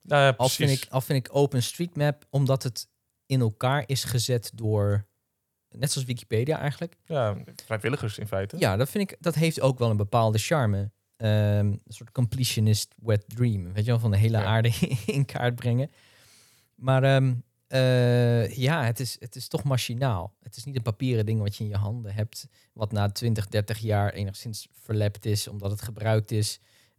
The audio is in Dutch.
Nou ja, Al vind ik, ik OpenStreetMap omdat het. In elkaar is gezet door. Net zoals Wikipedia eigenlijk. Ja, vrijwilligers in feite. Ja, dat vind ik. Dat heeft ook wel een bepaalde charme. Um, een soort completionist wet dream. Weet je wel, van de hele ja. aarde in, in kaart brengen. Maar. Um, uh, ja, het is, het is toch machinaal. Het is niet een papieren ding wat je in je handen hebt. Wat na 20, 30 jaar enigszins verlept is. Omdat het gebruikt is.